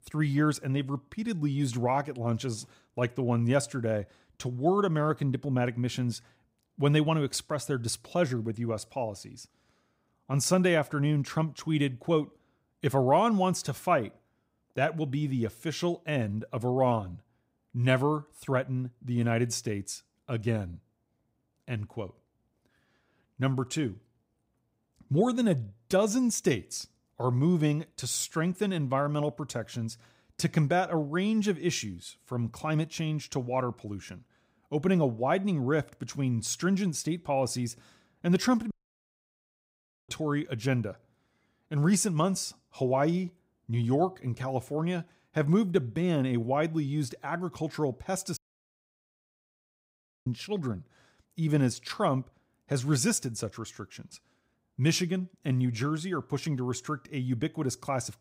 three years, and they've repeatedly used rocket launches like the one yesterday to ward American diplomatic missions when they want to express their displeasure with U.S. policies. On Sunday afternoon, Trump tweeted quote, If Iran wants to fight, that will be the official end of Iran. Never threaten the United States again. End quote. Number two, more than a dozen states are moving to strengthen environmental protections to combat a range of issues from climate change to water pollution, opening a widening rift between stringent state policies and the Trump administration's deregulatory agenda. In recent months, Hawaii, New York, and California. Have moved to ban a widely used agricultural pesticide in children, even as Trump has resisted such restrictions. Michigan and New Jersey are pushing to restrict a ubiquitous class of